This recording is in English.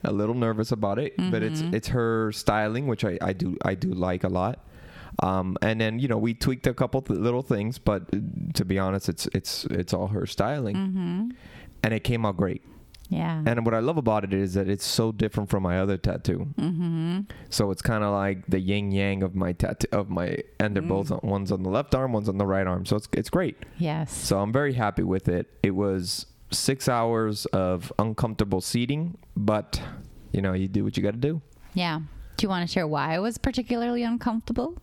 a little nervous about it mm-hmm. but it's it's her styling which i, I do i do like a lot um, and then you know we tweaked a couple th- little things but to be honest it's it's it's all her styling mm-hmm. and it came out great yeah and what i love about it is that it's so different from my other tattoo Mm-hmm. So it's kind of like the yin yang of my tattoo of my, and they're both ones on the left arm, ones on the right arm. So it's it's great. Yes. So I'm very happy with it. It was six hours of uncomfortable seating, but you know you do what you got to do. Yeah. Do you want to share why it was particularly uncomfortable?